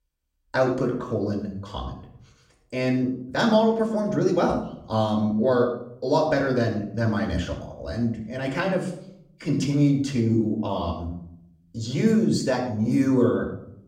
Output colon comment. And that model performed really well, um, or a lot better than than my initial model. And and I kind of continued to um, use that newer,